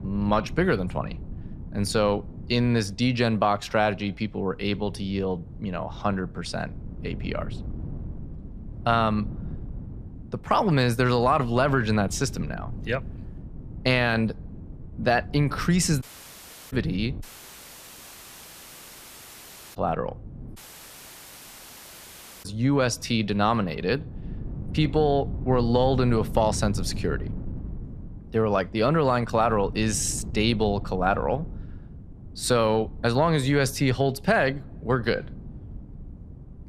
much bigger than 20 and so in this degen box strategy people were able to yield you know 100% APRs um, the problem is there's a lot of leverage in that system now yep and that increases sensitivity collateral was UST denominated, people were lulled into a false sense of security. They were like, the underlying collateral is stable collateral. So as long as UST holds peg, we're good.